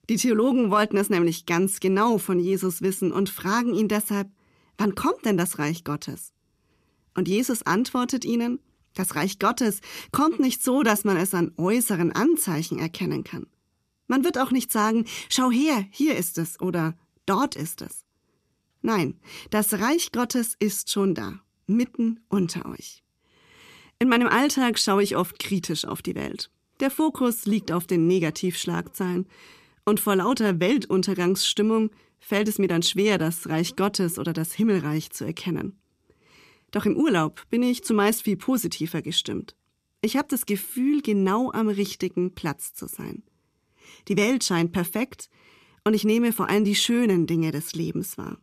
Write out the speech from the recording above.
Die Theologen wollten es nämlich ganz genau von Jesus wissen und fragen ihn deshalb, wann kommt denn das Reich Gottes? Und Jesus antwortet ihnen, das Reich Gottes kommt nicht so, dass man es an äußeren Anzeichen erkennen kann. Man wird auch nicht sagen, schau her, hier ist es oder dort ist es. Nein, das Reich Gottes ist schon da, mitten unter euch. In meinem Alltag schaue ich oft kritisch auf die Welt. Der Fokus liegt auf den Negativschlagzeilen, und vor lauter Weltuntergangsstimmung fällt es mir dann schwer, das Reich Gottes oder das Himmelreich zu erkennen. Doch im Urlaub bin ich zumeist viel positiver gestimmt. Ich habe das Gefühl, genau am richtigen Platz zu sein. Die Welt scheint perfekt, und ich nehme vor allem die schönen Dinge des Lebens wahr.